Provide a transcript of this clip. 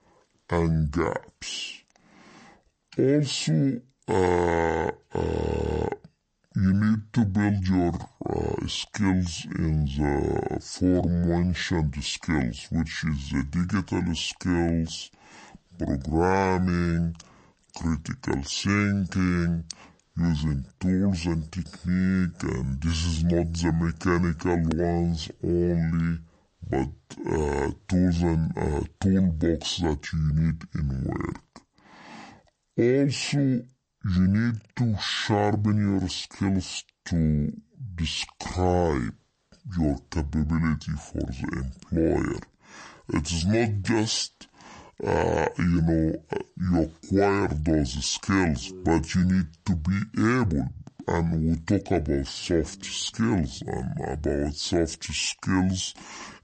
and gaps. Also, uh, uh, you need to build your uh, skills in the four skills, which is the digital skills, programming, critical thinking, using tools and technique, and this is not the mechanical ones only, but uh, tools and uh, toolbox that you need in work. Also, you need to sharpen your skills to describe, your capability for the employer. It is not just uh, you know you acquire those skills, okay. but you need to be able. And we we'll talk about soft yeah. skills and about soft skills.